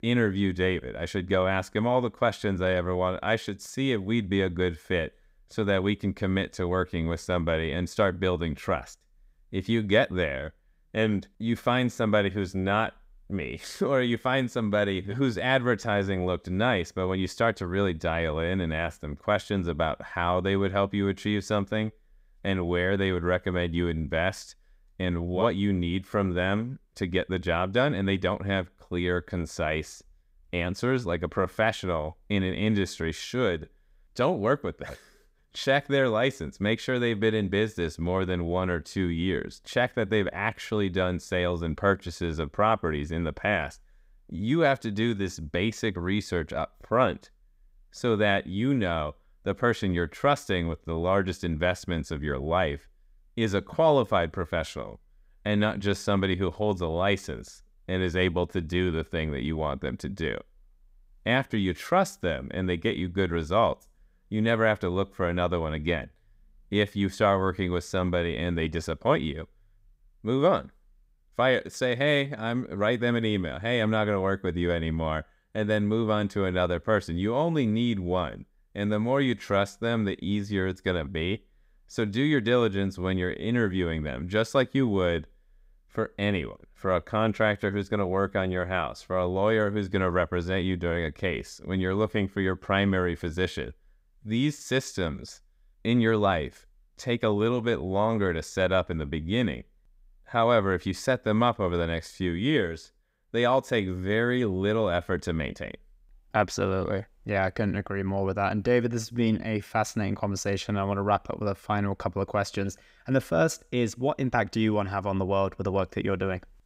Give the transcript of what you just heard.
interview David, I should go ask him all the questions I ever wanted. I should see if we'd be a good fit so that we can commit to working with somebody and start building trust. If you get there and you find somebody who's not me, or you find somebody whose advertising looked nice, but when you start to really dial in and ask them questions about how they would help you achieve something and where they would recommend you invest and what you need from them to get the job done, and they don't have clear, concise answers like a professional in an industry should, don't work with them. Check their license. Make sure they've been in business more than one or two years. Check that they've actually done sales and purchases of properties in the past. You have to do this basic research up front so that you know the person you're trusting with the largest investments of your life is a qualified professional and not just somebody who holds a license and is able to do the thing that you want them to do. After you trust them and they get you good results, you never have to look for another one again. If you start working with somebody and they disappoint you, move on. Fire say, hey, I'm write them an email. Hey, I'm not gonna work with you anymore. And then move on to another person. You only need one. And the more you trust them, the easier it's gonna be. So do your diligence when you're interviewing them, just like you would for anyone. For a contractor who's gonna work on your house, for a lawyer who's gonna represent you during a case, when you're looking for your primary physician. These systems in your life take a little bit longer to set up in the beginning. However, if you set them up over the next few years, they all take very little effort to maintain. Absolutely. Yeah, I couldn't agree more with that. And David, this has been a fascinating conversation. I want to wrap up with a final couple of questions. And the first is what impact do you want to have on the world with the work that you're doing?